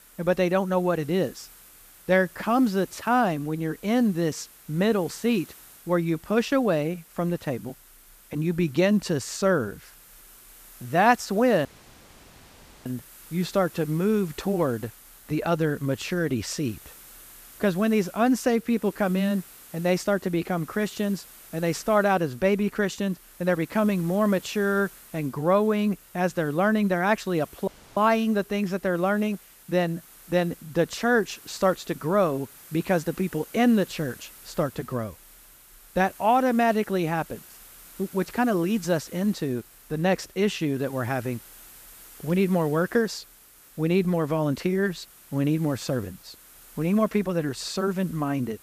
but they don't know what it is there comes a time when you're in this middle seat where you push away from the table and you begin to serve that's when you start to move toward the other maturity seat cuz when these unsafe people come in and they start to become christians and they start out as baby Christians and they're becoming more mature and growing as they're learning they're actually applying the things that they're learning then then the church starts to grow because the people in the church start to grow that automatically happens which kind of leads us into the next issue that we're having we need more workers we need more volunteers we need more servants we need more people that are servant minded